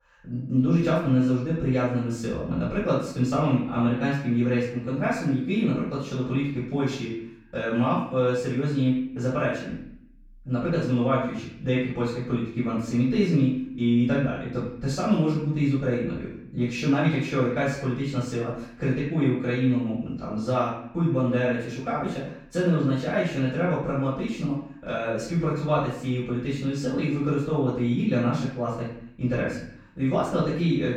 дуже часто, не завжди приязними силами. Наприклад, з тим самим американським єврейським конгресом, який, наприклад, щодо політики Польщі мав серйозні заперечення. Наприклад, звинувачуючи деяких польських політиків в антисемітизмі і, і так далі. Тобто, те ж саме може бути і з Україною. Якщо навіть якщо якась політична сила критикує Україну там за культ Бандери чи Шукавича, це не означає, що не треба прагматично е, співпрацювати з цією політичною силою і використовувати її для наших власних інтересів. І, Власне, такий